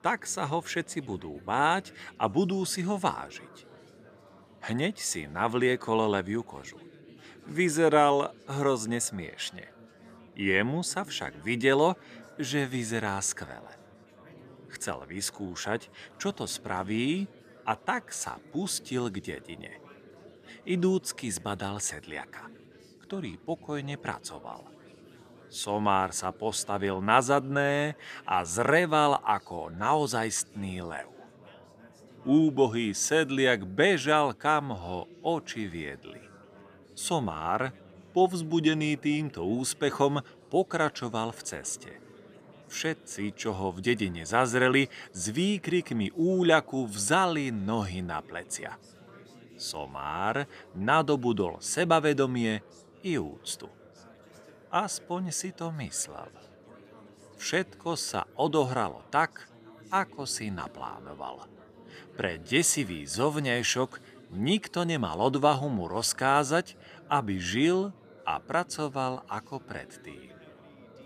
Tak sa ho všetci budú báť a budú si ho vážiť. Hneď si navliekol leviu kožu vyzeral hrozne smiešne. Jemu sa však videlo, že vyzerá skvele. Chcel vyskúšať, čo to spraví a tak sa pustil k dedine. Idúcky zbadal sedliaka, ktorý pokojne pracoval. Somár sa postavil na zadné a zreval ako naozajstný lev. Úbohý sedliak bežal, kam ho oči viedli. Somár, povzbudený týmto úspechom, pokračoval v ceste. Všetci, čo ho v dedine zazreli, s výkrikmi úľaku vzali nohy na plecia. Somár nadobudol sebavedomie i úctu. Aspoň si to myslel. Všetko sa odohralo tak, ako si naplánoval. Pre desivý zovnejšok nikto nemal odvahu mu rozkázať, aby žil a pracoval ako predtým.